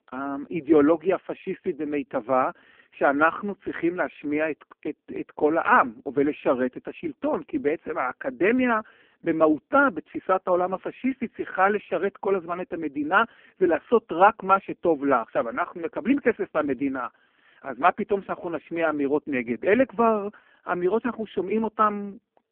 הפשיסטית במיטבה, שאנחנו צריכים להשמיע את כל העם ולשרת את השלטון, כי בעצם האקדמיה... במהותה, בתפיסת העולם הפשיסטי, צריכה לשרת כל הזמן את המדינה ולעשות רק מה שטוב לה. עכשיו, אנחנו מקבלים כסף מהמדינה, אז מה פתאום שאנחנו נשמיע אמירות נגד? אלה כבר אמירות שאנחנו שומעים אותן